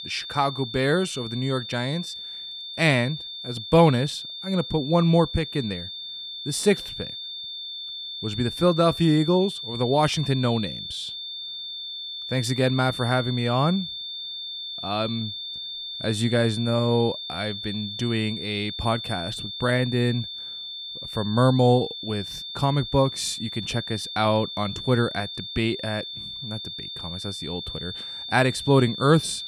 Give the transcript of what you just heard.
The Chicago Bears over the New York Giants, and as a bonus, I'm gonna put one more pick in there. The sixth pick would it be the Philadelphia Eagles or the Washington No Names. Thanks again, Matt, for having me on. Um, as you guys know, I've been doing a podcast with Brandon from Mermal with comic books. You can check us out on Twitter at debate at not debate comics. That's the old Twitter at Exploding Earths.